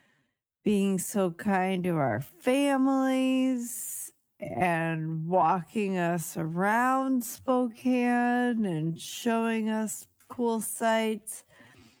being so kind to our families and walking us around spokane and showing us cool sites